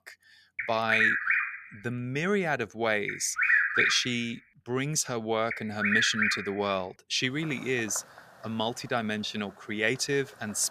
by the myriad of ways that she brings her work and her mission to the world. She really is a multi dimensional creative and